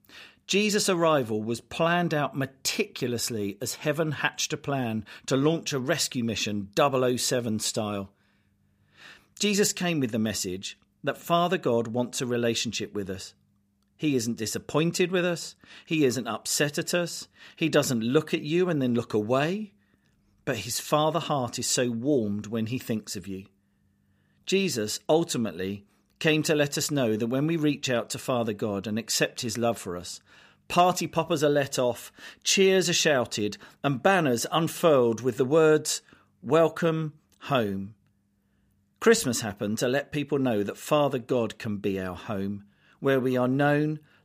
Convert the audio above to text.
Jesus' arrival was planned out meticulously as heaven hatched a plan to launch a rescue mission 007 style. Jesus came with the message that Father God wants a relationship with us. He isn't disappointed with us. He isn't upset at us. He doesn't look at you and then look away. But his Father heart is so warmed when he thinks of you. Jesus ultimately came to let us know that when we reach out to Father God and accept his love for us, party poppers are let off, cheers are shouted, and banners unfurled with the words, Welcome Home. Christmas happened to let people know that Father God can be our home, where we are known,